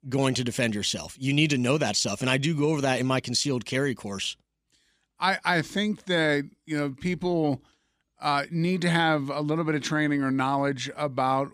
going to defend yourself, you need to know that stuff. and I do go over that in my concealed carry course. I, I think that you know people uh, need to have a little bit of training or knowledge about